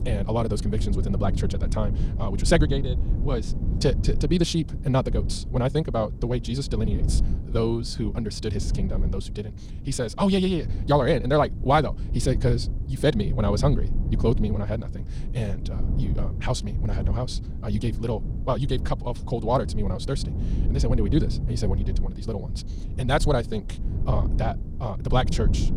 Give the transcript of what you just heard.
and a lot of those convictions within the black church at that time, uh, which was segregated, was to, to, to be the sheep and not the goats. When I think about the way Jesus delineates those who understood his kingdom and those who didn't, he says, Oh, yeah, yeah, yeah, y'all are in. And they're like, Why though? He said, Because you fed me when I was hungry, you clothed me when I had nothing and uh, you um, housed me when i had no house uh, you gave little well, you gave cup of cold water to me when i was thirsty and they said when did we do this and you said when you did to one of these little ones and that's what i think uh, that uh, the black church